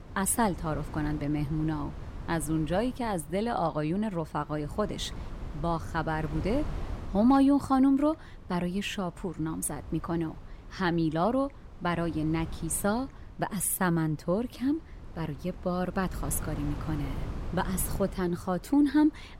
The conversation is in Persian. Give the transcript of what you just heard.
اصل تعارف کنند به مهمونا و از اونجایی که از دل آقایون رفقای خودش با خبر بوده همایون خانم رو برای شاپور نامزد میکنه و همیلا رو برای نکیسا و از سمنتور هم برای باربد خواستگاری میکنه. و از خوتن خاتون هم